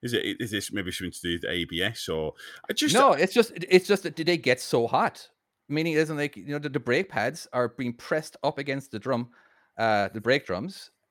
is it? Is this maybe something to do with ABS? Or just no. It's just it, it's just that. Did they get so hot? Meaning it isn't like you know the, the brake pads are being pressed up against the drum, uh the brake drums,